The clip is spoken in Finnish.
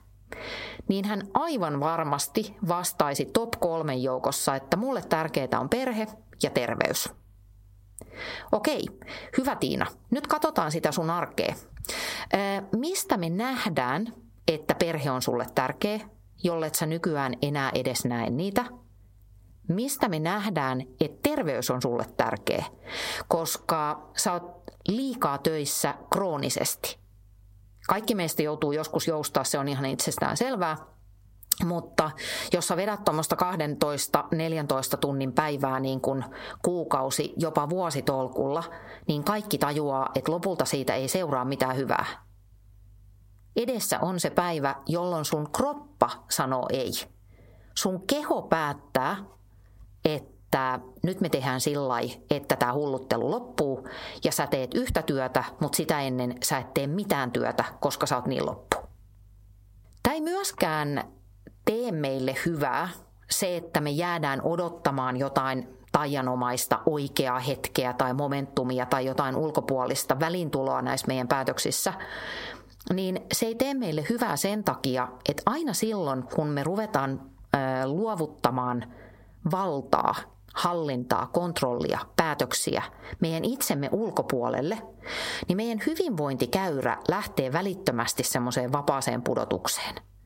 niin hän aivan varmasti vastaisi top kolmen joukossa, että mulle tärkeää on perhe ja terveys. Okei, hyvä Tiina, nyt katsotaan sitä sun arkee. Mistä me nähdään, että perhe on sulle tärkeä, jolle et sä nykyään enää edes näe niitä? Mistä me nähdään, että terveys on sulle tärkeä, koska sä oot liikaa töissä kroonisesti? Kaikki meistä joutuu joskus joustaa, se on ihan itsestään selvää, mutta jos sä vedät tuommoista 12-14 tunnin päivää, niin kun kuukausi, jopa vuositolkulla, niin kaikki tajuaa, että lopulta siitä ei seuraa mitään hyvää edessä on se päivä, jolloin sun kroppa sanoo ei. Sun keho päättää, että nyt me tehdään sillä että tämä hulluttelu loppuu ja sä teet yhtä työtä, mutta sitä ennen sä et tee mitään työtä, koska sä oot niin loppu. Tämä myöskään tee meille hyvää se, että me jäädään odottamaan jotain tajanomaista oikeaa hetkeä tai momentumia tai jotain ulkopuolista välintuloa näissä meidän päätöksissä, niin se ei tee meille hyvää sen takia, että aina silloin, kun me ruvetaan luovuttamaan valtaa, hallintaa, kontrollia, päätöksiä meidän itsemme ulkopuolelle, niin meidän hyvinvointikäyrä lähtee välittömästi semmoiseen vapaaseen pudotukseen.